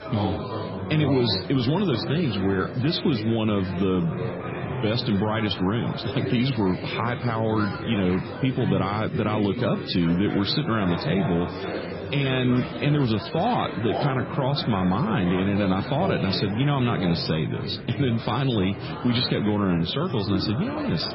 mm and it was it was one of those things where this was one of the best and brightest rooms like these were high powered you know people that i that i look up to that were sitting around the table and and there was a thought that kind of crossed my mind in it and i thought it and i said you know i'm not going to say this and then finally we just kept going around in circles and i said you know i'm going